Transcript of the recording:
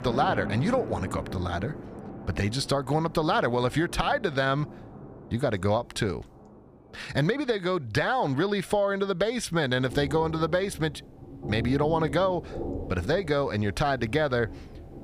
the ladder and you don't want to go up the ladder, but they just start going up the ladder. Well if you're tied to them, you got to go up too. And maybe they go down really far into the basement and if they go into the basement, maybe you don't want to go, but if they go and you're tied together,